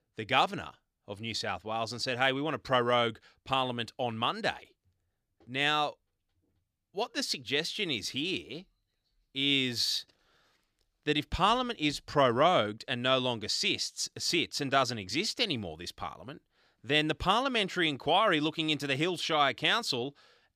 the Governor. Of New South Wales and said, hey, we want to prorogue Parliament on Monday. Now, what the suggestion is here is that if Parliament is prorogued and no longer sits, sits and doesn't exist anymore, this Parliament, then the parliamentary inquiry looking into the Hillshire Council